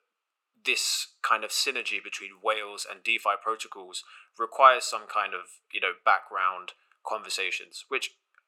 this kind of synergy between whales and DeFi protocols requires some kind of, you know, background conversations, which